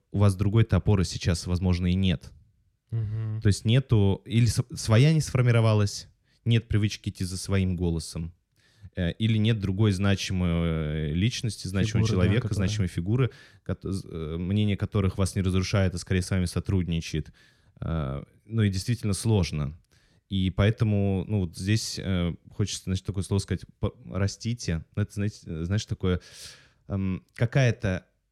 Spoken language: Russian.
у вас другой топоры сейчас, возможно, и нет. Uh-huh. То есть нету или своя не сформировалась, нет привычки идти за своим голосом или нет другой значимой личности, значимого человека, да, которая... значимой фигуры, мнение которых вас не разрушает, а скорее с вами сотрудничает. Ну и действительно сложно. И поэтому, ну вот здесь хочется, значит, такое слово сказать, растите. это, значит такое какая-то